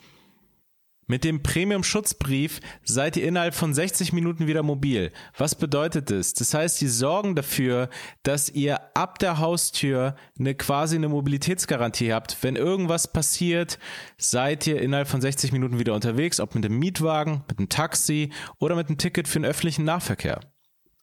Mit dem Premium Schutzbrief seid ihr innerhalb von 60 Minuten wieder mobil. Was bedeutet das? Das heißt, sie sorgen dafür, dass ihr ab der Haustür eine quasi eine Mobilitätsgarantie habt, wenn irgendwas passiert. Seid ihr innerhalb von 60 Minuten wieder unterwegs, ob mit dem Mietwagen, mit dem Taxi oder mit dem Ticket für den öffentlichen Nahverkehr